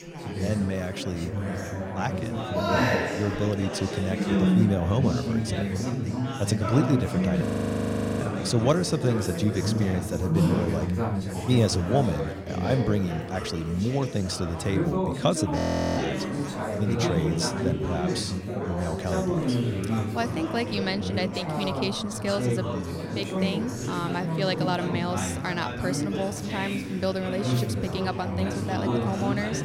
men may actually lack in, or, or your ability to connect with a female homeowner, for example. That's a completely different dynamic. So, what are some things that you've experienced that have been more like me as a woman? I'm bringing actually more things to the table because of that in the trades than perhaps your male counterparts well i think like you mentioned i think communication skills is a big thing um, i feel like a lot of males are not personable sometimes in building relationships picking up on things with that like with homeowners